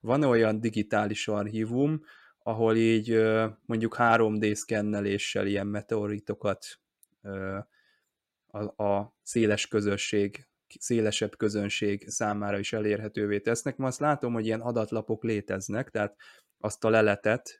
Van olyan digitális archívum, ahol így mondjuk 3D szkenneléssel ilyen meteoritokat a széles közösség, szélesebb közönség számára is elérhetővé tesznek. most azt látom, hogy ilyen adatlapok léteznek, tehát azt a leletet,